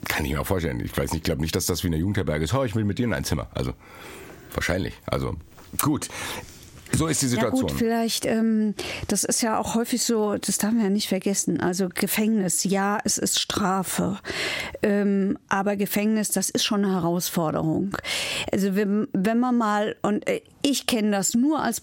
kann ich mir auch vorstellen. Ich weiß nicht, ich glaube nicht, dass das wie eine Jugendherberge ist. Hör ich will mit dir in ein Zimmer. Also wahrscheinlich. Also gut. So ist die Situation. Ja gut, vielleicht, ähm, das ist ja auch häufig so, das darf man ja nicht vergessen. Also Gefängnis, ja, es ist Strafe. Ähm, aber Gefängnis, das ist schon eine Herausforderung. Also wenn, wenn man mal. und äh, ich kenne das nur als